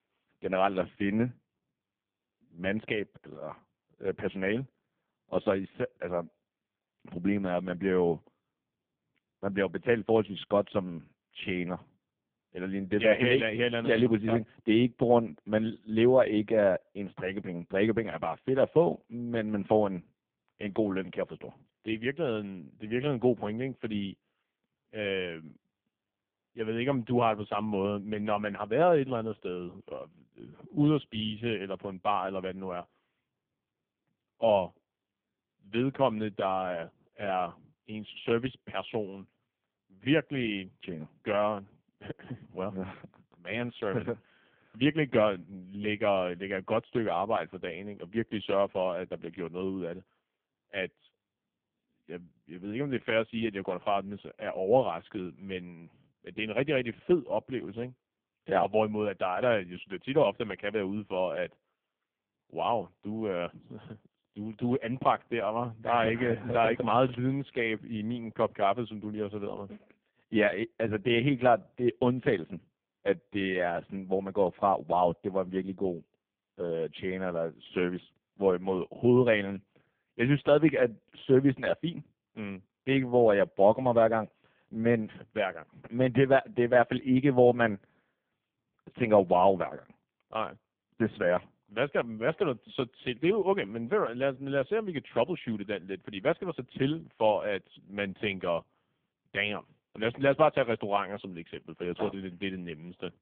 generelt at finde mandskab eller personal, og så især, altså problemet er, at man bliver jo, man bliver jo betalt forholdsvis godt som tjener eller lige det er ja, hælde, ikke, hælde andet ja, lige præcis. Ja. Det er ikke på grund, man lever ikke af ens drikkepenge. Drikkepenge er bare fedt at få, men man får en, en god løn, kan jeg forstå. Det er virkelig en, det er virkelig en god point, ikke? fordi øh, jeg ved ikke, om du har det på samme måde, men når man har været et eller andet sted, og, øh, ude at spise eller på en bar eller hvad det nu er, og vedkommende, der er, er ens serviceperson, virkelig Tjener. gør well, Virkelig gør, lægger, lægger, et godt stykke arbejde for dagen, ikke? og virkelig sørger for, at der bliver gjort noget ud af det. At, jeg, jeg ved ikke, om det er fair at sige, at jeg går derfra, at jeg er overrasket, men, men det er en rigtig, rigtig fed oplevelse. Ikke? Ja. Og hvorimod, at der er der, jeg synes, det er tit og ofte, at man kan være ude for, at wow, du er, øh, du, du er anpragt der, var. Der er, ikke, der, er ikke meget lidenskab i min kop kaffe, som du lige har serveret mig. Ja, altså det er helt klart det er undtagelsen at det er sådan hvor man går fra wow, det var en virkelig god øh, tjener eller service, hvorimod hovedreglen. Jeg synes stadigvæk at servicen er fin. Mm. Det er ikke hvor jeg brokker mig hver gang, men hver gang. Men det er, det er i hvert fald ikke hvor man tænker wow hver gang. Nej, desværre. Hvad skal hvad skal du så til? Det er jo okay, men ved, lad os se om vi kan troubleshoot den lidt, fordi hvad skal du så til for at man tænker damn og lad os, lad os bare tage restauranter som et eksempel, for jeg tror, ja. det, det, det er det nemmeste.